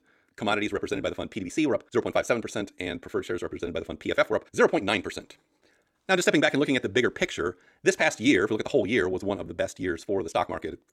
Commodities represented by the fund PDBC were up 0.57%, and preferred shares represented by the fund PFF were up 0.9%. Now, just stepping back and looking at the bigger picture, this past year, if we look at the whole year, was one of the best years for the stock market.